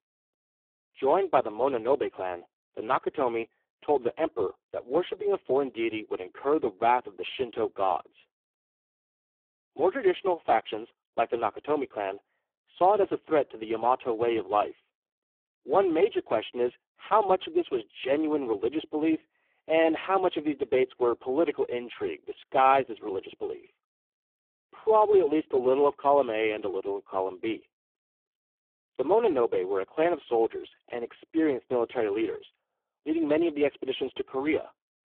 Joined by the Mononobe clan, the Nakatomi told the emperor that worshiping a foreign deity would incur the wrath of the Shinto gods. More traditional factions, like the Nakatomi clan, saw it as a threat to the Yamato way of life. One major question is how much of this was genuine religious belief, and how much of these debates were political intrigue disguised as religious belief? Probably at least a little of Column A and a little of Column B. The Mononobe were a clan of soldiers and experienced military leaders, leading many of the expeditions to Korea.